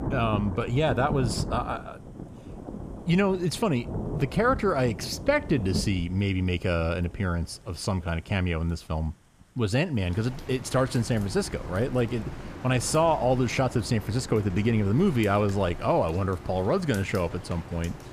but yeah, that was. Uh, you know, it's funny. The character I expected to see maybe make a, an appearance of some kind of cameo in this film was Ant Man because it, it starts in San Francisco, right? Like, it, when I saw all those shots of San Francisco at the beginning of the movie, I was like, oh, I wonder if Paul Rudd's going to show up at some point.